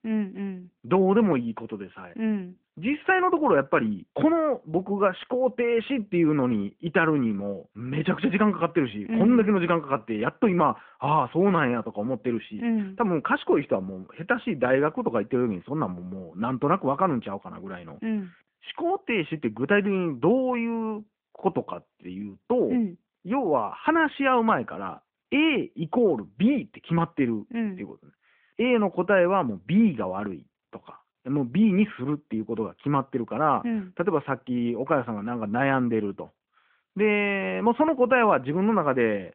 で、んうん、でもいいことでさえ、うん、実際のところやっぱりこの僕が思考停止っていうのに至るにもめちゃくちゃ時間かかってるし、うん、こんだけの時間かかってやっと今「ああそうなんや」とか思ってるし、うん、多分賢い人はもう下手しい大学とか行ってる時にそんなもんもうなんとなくわかるんちゃうかなぐらいの。うん思考停止って具体的にどういうことかっていうと、うん、要は話し合う前から A イコール B って決まってるっていうことね、うん、A の答えはもう B が悪いとかもう B にするっていうことが決まってるから、うん、例えばさっき岡谷さんがなんか悩んでるとでもうその答えは自分の中で